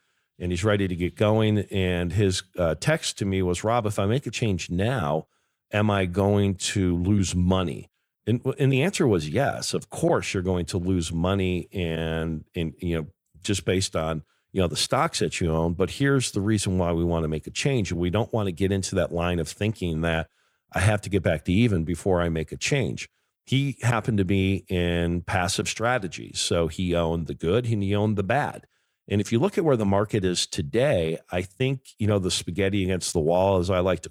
and he's ready to get going and his uh, text to me was rob if i make a change now am i going to lose money and, and the answer was yes of course you're going to lose money and, and you know, just based on you know, the stocks that you own but here's the reason why we want to make a change we don't want to get into that line of thinking that i have to get back to even before i make a change he happened to be in passive strategies so he owned the good and he owned the bad and if you look at where the market is today i think you know the spaghetti against the wall as i like to